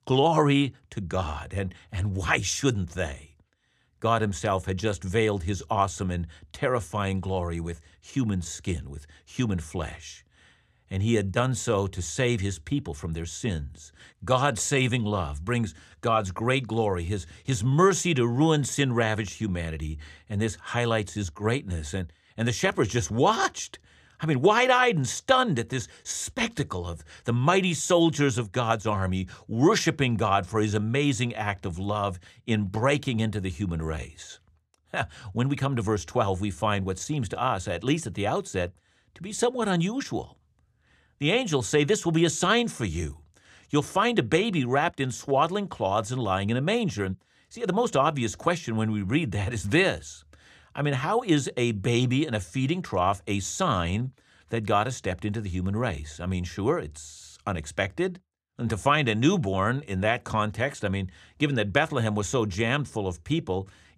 "Glory to God!" and, and why shouldn't they? god himself had just veiled his awesome and terrifying glory with human skin with human flesh and he had done so to save his people from their sins god's saving love brings god's great glory his, his mercy to ruin sin ravaged humanity and this highlights his greatness and, and the shepherds just watched I mean, wide eyed and stunned at this spectacle of the mighty soldiers of God's army worshiping God for his amazing act of love in breaking into the human race. When we come to verse 12, we find what seems to us, at least at the outset, to be somewhat unusual. The angels say, This will be a sign for you. You'll find a baby wrapped in swaddling cloths and lying in a manger. And see, the most obvious question when we read that is this. I mean, how is a baby in a feeding trough a sign that God has stepped into the human race? I mean, sure, it's unexpected. And to find a newborn in that context, I mean, given that Bethlehem was so jammed full of people,